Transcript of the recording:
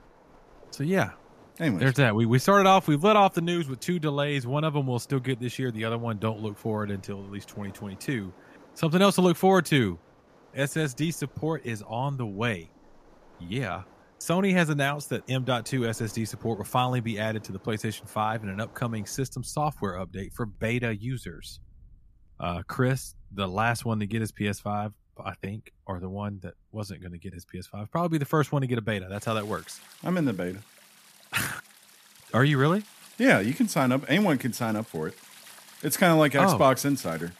so yeah. Anyways. There's that. We, we started off, we let off the news with two delays. One of them we'll still get this year. The other one, don't look forward until at least 2022. Something else to look forward to. SSD support is on the way. Yeah. Sony has announced that M.2 SSD support will finally be added to the PlayStation 5 in an upcoming system software update for beta users. Uh, Chris, the last one to get his PS5, I think, or the one that wasn't going to get his PS5. Probably be the first one to get a beta. That's how that works. I'm in the beta. Are you really? Yeah, you can sign up. Anyone can sign up for it. It's kind of like Xbox oh. Insider,